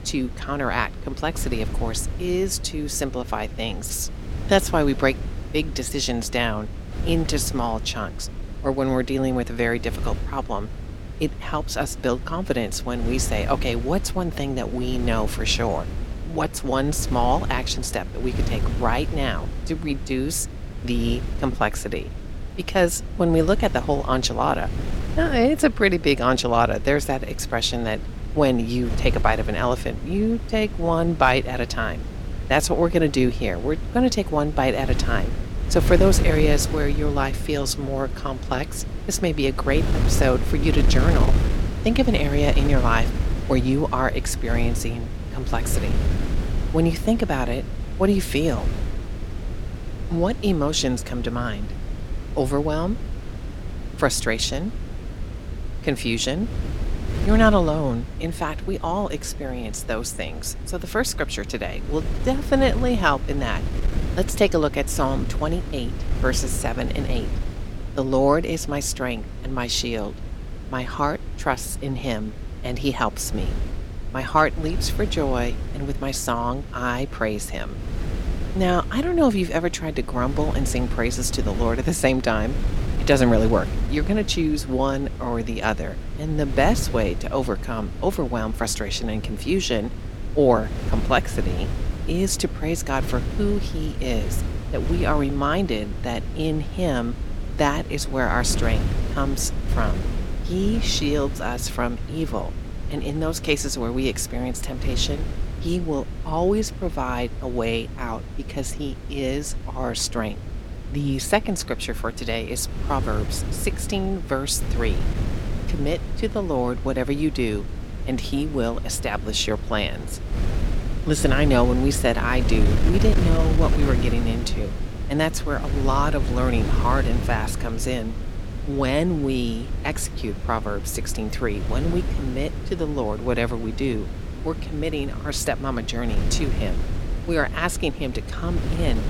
to counteract complexity, of course, is to simplify things. That's why we break big decisions down into small chunks. Or when we're dealing with a very difficult problem, it helps us build confidence when we say, okay, what's one thing that we know for sure? What's one small action step that we could take right now to reduce the complexity? Because when we look at the whole enchilada, it's a pretty big enchilada. There's that expression that when you take a bite of an elephant, you take one bite at a time. That's what we're going to do here. We're going to take one bite at a time. So, for those areas where your life feels more complex, this may be a great episode for you to journal. Think of an area in your life where you are experiencing complexity. When you think about it, what do you feel? What emotions come to mind? Overwhelm? Frustration? Confusion? You're not alone. In fact, we all experience those things. So, the first scripture today will definitely help in that. Let's take a look at Psalm 28, verses 7 and 8. The Lord is my strength and my shield. My heart trusts in him, and he helps me. My heart leaps for joy, and with my song, I praise him. Now, I don't know if you've ever tried to grumble and sing praises to the Lord at the same time. It doesn't really work. You're going to choose one or the other. And the best way to overcome overwhelm, frustration, and confusion or complexity is to praise God for who he is, that we are reminded that in him, that is where our strength comes from. He shields us from evil. And in those cases where we experience temptation, he will always provide a way out because he is our strength. The second scripture for today is Proverbs 16, verse 3. Commit to the Lord whatever you do, and he will establish your plans. Listen, I know when we said I do, we didn't know what we were getting into. And that's where a lot of learning hard and fast comes in. When we execute Proverbs 16.3, when we commit to the Lord, whatever we do, we're committing our stepmama journey to him. We are asking him to come in